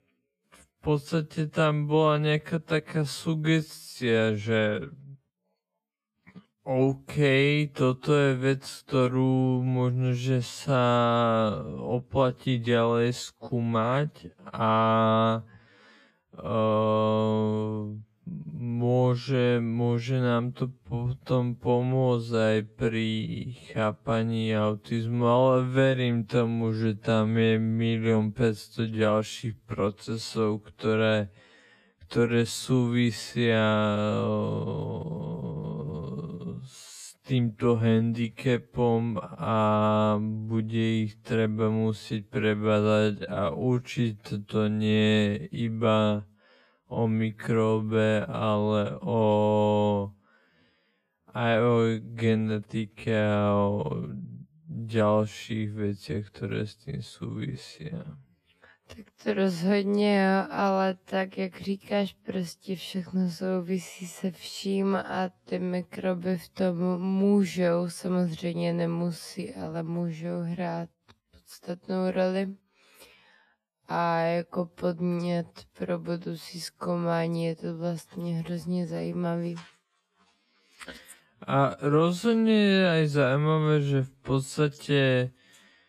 v podstate tam bola nejaká taká sugestia, že OK, toto je vec, ktorú možno, že sa oplatí ďalej skúmať a uh, môže, môže nám to potom pomôcť aj pri chápaní autizmu, ale verím tomu, že tam je milión 500 ďalších procesov, ktoré, ktoré súvisia uh, s týmto handicapom a bude ich treba musieť prebadať a určiť to nie iba o mikróbe, ale o, aj o genetike a o ďalších veciach, ktoré s tým súvisia. Tak to rozhodně, ale tak, jak říkáš, prostě všechno souvisí se vším a ty mikroby v tom můžou, samozřejmě nemusí, ale můžou hrát podstatnou roli. A jako podmět pro budoucí je to vlastně hrozně zajímavý. A rozhodně je aj zajímavé, že v podstatě